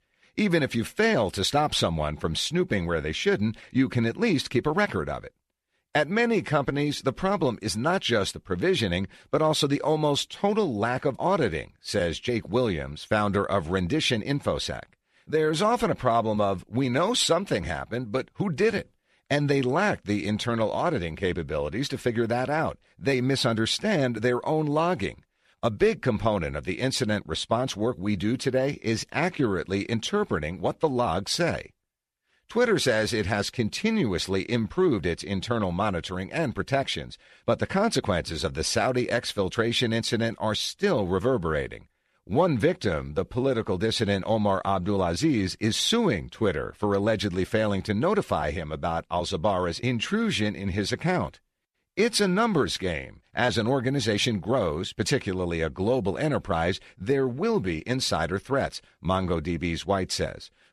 Even if you fail to stop someone from snooping where they shouldn't, you can at least keep a record of it. At many companies, the problem is not just the provisioning, but also the almost total lack of auditing, says Jake Williams, founder of Rendition InfoSec. There's often a problem of, we know something happened, but who did it? And they lack the internal auditing capabilities to figure that out. They misunderstand their own logging. A big component of the incident response work we do today is accurately interpreting what the logs say. Twitter says it has continuously improved its internal monitoring and protections, but the consequences of the Saudi exfiltration incident are still reverberating. One victim, the political dissident Omar Abdulaziz, is suing Twitter for allegedly failing to notify him about Al Zabara's intrusion in his account. It's a numbers game. As an organization grows, particularly a global enterprise, there will be insider threats, MongoDB's White says.